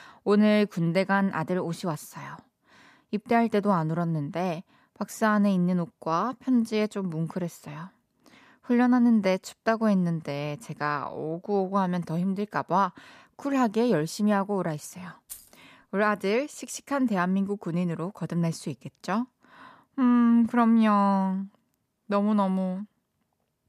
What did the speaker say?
오늘 군대 간 아들 옷이 왔어요. 입대할 때도 안 울었는데, 박스 안에 있는 옷과 편지에 좀 뭉클했어요. 훈련하는데 춥다고 했는데 제가 오구오구 하면 더 힘들까봐 쿨하게 열심히 하고 오라 했어요. 우리 아들, 씩씩한 대한민국 군인으로 거듭날 수 있겠죠? 음, 그럼요. 너무너무